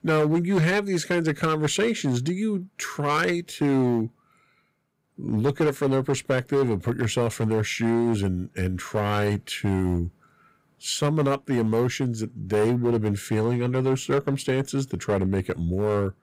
now when you have these kinds of conversations do you try to look at it from their perspective and put yourself in their shoes and and try to summon up the emotions that they would have been feeling under those circumstances to try to make it more